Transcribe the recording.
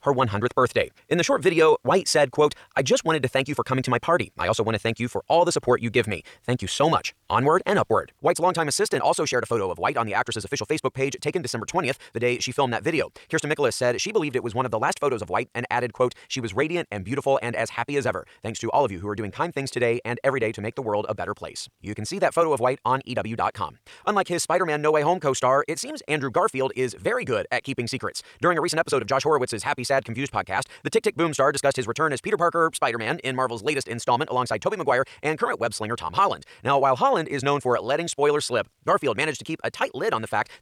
her 100th birthday. in the short video, white said, quote, i just wanted to thank you for coming to my party. i also want to thank you for all the support you give me. Thank you so much. Onward and upward. White's longtime assistant also shared a photo of White on the actress's official Facebook page, taken December 20th, the day she filmed that video. Kirsten Mikolas said she believed it was one of the last photos of White, and added, "Quote: She was radiant and beautiful, and as happy as ever. Thanks to all of you who are doing kind things today and every day to make the world a better place." you can see that photo of white on ew.com unlike his spider-man no way home co-star it seems andrew garfield is very good at keeping secrets during a recent episode of josh horowitz's happy sad confused podcast the tick tick boom star discussed his return as peter parker spider-man in marvel's latest installment alongside toby maguire and current web slinger tom holland now while holland is known for letting spoilers slip Garfield managed to keep a tight lid on the fact